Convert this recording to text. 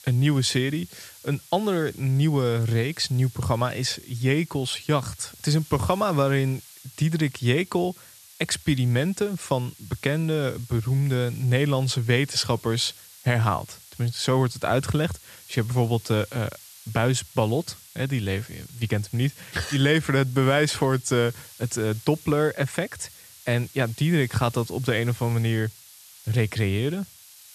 een nieuwe serie. Een andere nieuwe reeks, nieuw programma is Jekels Jacht. Het is een programma waarin Diederik Jekel experimenten van bekende, beroemde Nederlandse wetenschappers herhaalt. Tenminste, zo wordt het uitgelegd. Dus je hebt bijvoorbeeld de uh, uh, buisballot, eh, Die levert, wie kent hem niet? Die levert het bewijs voor het, uh, het uh, Doppler-effect. En ja, Diederik gaat dat op de een of andere manier recreëren.